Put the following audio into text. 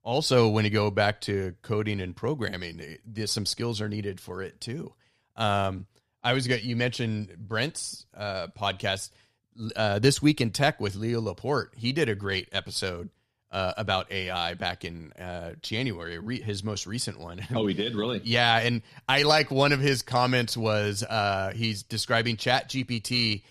also when you go back to coding and programming, it, some skills are needed for it too. Um, I was going you mentioned Brent's uh, podcast. Uh, this week in tech with Leo Laporte, he did a great episode uh, about AI back in uh, January, his most recent one. Oh, he did really? Yeah. And I like one of his comments was uh, he's describing chat. GPT